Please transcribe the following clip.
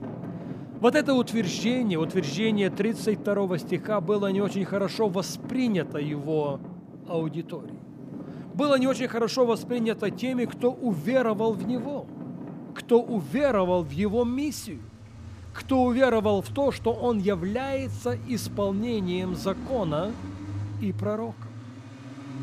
Вот это утверждение, утверждение 32 стиха, было не очень хорошо воспринято его аудиторией было не очень хорошо воспринято теми, кто уверовал в Него, кто уверовал в Его миссию, кто уверовал в то, что Он является исполнением закона и пророков.